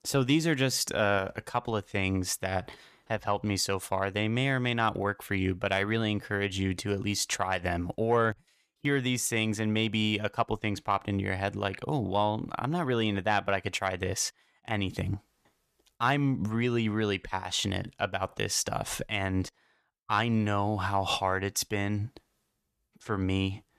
So these are just uh, a couple of things that have helped me so far. They may or may not work for you, but I really encourage you to at least try them or hear these things. And maybe a couple of things popped into your head, like, oh, well, I'm not really into that, but I could try this. Anything. I'm really, really passionate about this stuff. And I know how hard it's been for me